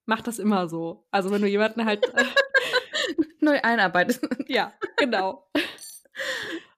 Mach das immer so. Also wenn du jemanden halt neu einarbeitest, ja, genau.